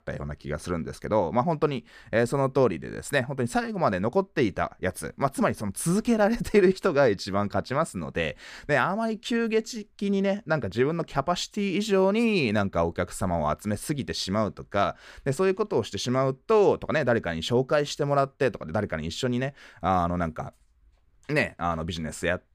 たような気がするんですけど、まあ本当に、えー、その通りでですね、本当に最後まで残っていたやつ、まあつまりその続けられている人が一番勝ちますので、ねあまり急激期にねなんか自分のキャパシティ以上になんかお客様を集めすぎてしまうとかでそういうことをしてしまうととかね誰かに紹介してもらってとかで誰かに一緒にねあのなんかねあのビジネスやっ